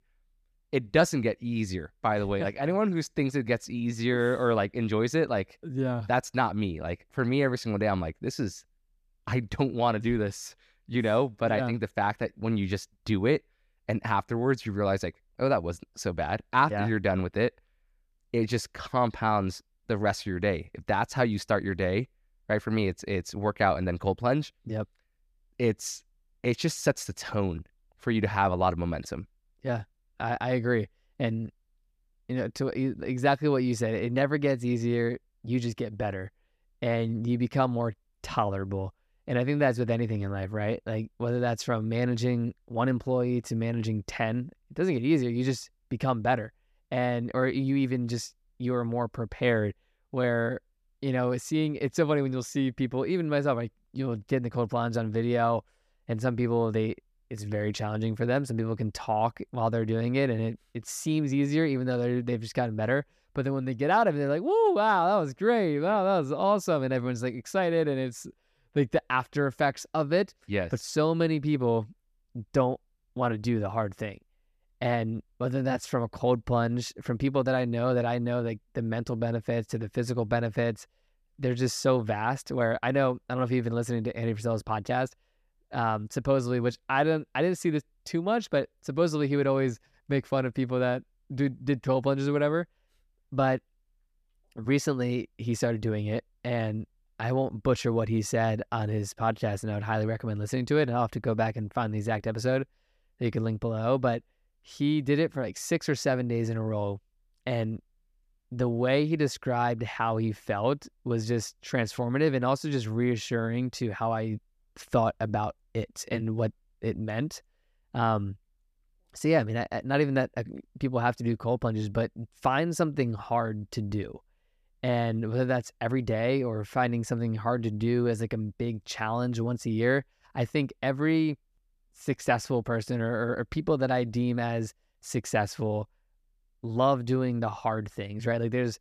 it doesn't get easier by the way like anyone who thinks it gets easier or like enjoys it like yeah that's not me like for me every single day I'm like this is I don't want to do this you know but yeah. I think the fact that when you just do it and afterwards you realize like oh that wasn't so bad after yeah. you're done with it it just compounds the rest of your day if that's how you start your day right for me it's it's workout and then cold plunge yep it's it just sets the tone for you to have a lot of momentum. Yeah, I, I agree. And, you know, to exactly what you said, it never gets easier. You just get better and you become more tolerable. And I think that's with anything in life, right? Like, whether that's from managing one employee to managing 10, it doesn't get easier. You just become better. And, or you even just, you're more prepared. Where, you know, seeing, it's so funny when you'll see people, even myself, like, you know, getting the cold plunge on video. And some people, they it's very challenging for them. Some people can talk while they're doing it, and it, it seems easier, even though they have just gotten better. But then when they get out of it, they're like, "Whoa, wow, that was great! Wow, that was awesome!" And everyone's like excited, and it's like the after effects of it. Yes, but so many people don't want to do the hard thing, and whether that's from a cold plunge, from people that I know that I know, like the mental benefits to the physical benefits, they're just so vast. Where I know I don't know if you've been listening to Andy Frisella's podcast. Um, supposedly, which I don't, I didn't see this too much, but supposedly he would always make fun of people that do, did toe plunges or whatever. But recently, he started doing it, and I won't butcher what he said on his podcast, and I would highly recommend listening to it. And I'll have to go back and find the exact episode that you can link below. But he did it for like six or seven days in a row, and the way he described how he felt was just transformative and also just reassuring to how I thought about. It and what it meant. Um So, yeah, I mean, I, I, not even that I, people have to do cold plunges, but find something hard to do. And whether that's every day or finding something hard to do as like a big challenge once a year, I think every successful person or, or, or people that I deem as successful love doing the hard things, right? Like, there's